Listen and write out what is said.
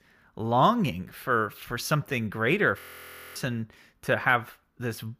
longing for, for something greater person to have this